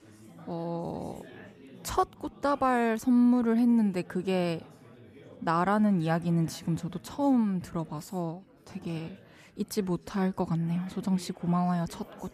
어, 첫 꽃다발 선물을 했는데 그게 나라는 이야기는 지금 저도 처음 들어봐서 되게 잊지 못할 것 같네요. 소정 씨 고마워요. 첫